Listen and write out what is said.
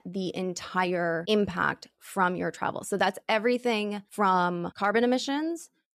the entire impact from your travel. So that's everything from carbon emissions